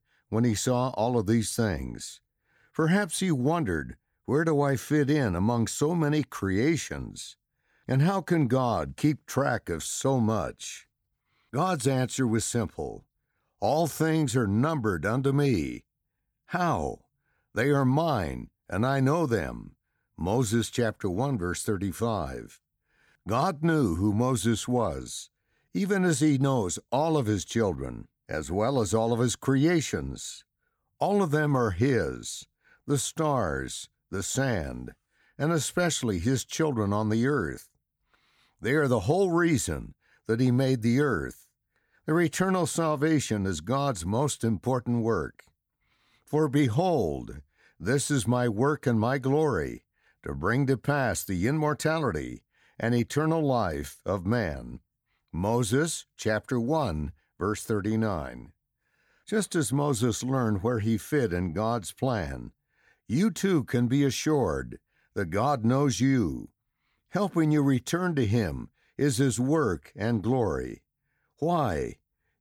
when he saw all of these things perhaps he wondered where do i fit in among so many creations and how can god keep track of so much god's answer was simple all things are numbered unto me how they are mine and i know them moses chapter 1 verse 35 God knew who Moses was, even as he knows all of his children, as well as all of his creations. All of them are his the stars, the sand, and especially his children on the earth. They are the whole reason that he made the earth. Their eternal salvation is God's most important work. For behold, this is my work and my glory to bring to pass the immortality and eternal life of man moses chapter one verse thirty nine just as moses learned where he fit in god's plan you too can be assured that god knows you. helping you return to him is his work and glory why